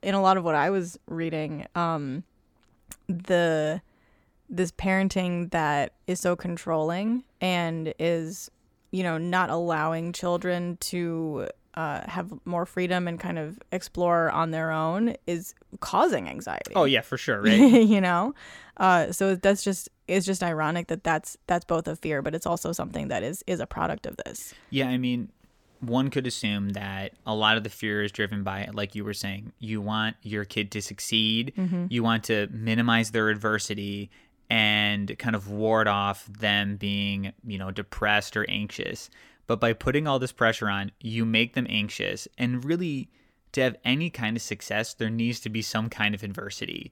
in a lot of what I was reading, um the this parenting that is so controlling and is, you know, not allowing children to uh, have more freedom and kind of explore on their own is causing anxiety oh yeah for sure right you know uh, so that's just it's just ironic that that's that's both a fear but it's also something that is is a product of this yeah I mean one could assume that a lot of the fear is driven by like you were saying you want your kid to succeed mm-hmm. you want to minimize their adversity and kind of ward off them being you know depressed or anxious. But by putting all this pressure on, you make them anxious. And really, to have any kind of success, there needs to be some kind of adversity,